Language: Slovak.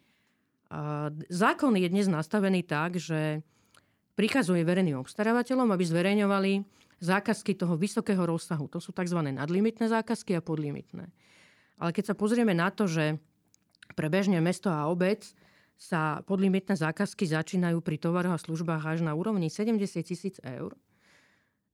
A zákon je dnes nastavený tak, že prichádza verejným obstarávateľom, aby zverejňovali zákazky toho vysokého rozsahu. To sú tzv. nadlimitné zákazky a podlimitné. Ale keď sa pozrieme na to, že pre bežne mesto a obec sa podlimitné zákazky začínajú pri tovaroch a službách až na úrovni 70 tisíc eur,